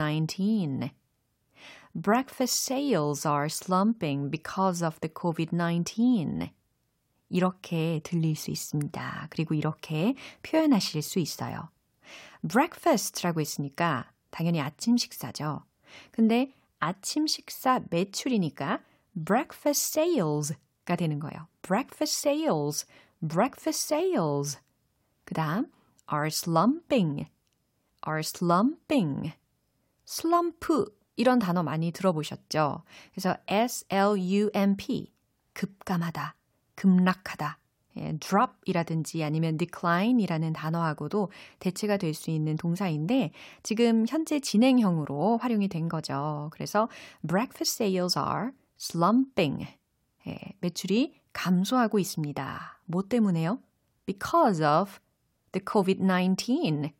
Breakfast sales are slumping because of the COVID-19. 이렇게 들릴 수 있습니다. 그리고 이렇게 표현하실 수 있어요. breakfast라고 했으니까 당연히 아침 식사죠. 근데 아침 식사 매출이니까 breakfast sales가 되는 거예요. breakfast sales, breakfast sales. 그다음 are slumping, are slumping. slump 이런 단어 많이 들어보셨죠? 그래서 s-l-u-m-p 급감하다, 급락하다. drop 이라든지 아니면 decline 이라는 단어하고도 대체가 될수 있는 동사인데, 지금 현재 진행형으로 활용이 된 거죠. 그래서 breakfast sales are slumping. 매출이 감소하고 있습니다. 뭐 때문에요? Because of the COVID-19.